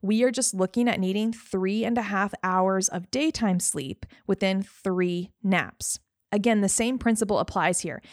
We are just looking at needing three and a half hours of daytime sleep within three naps. Again, the same principle applies here.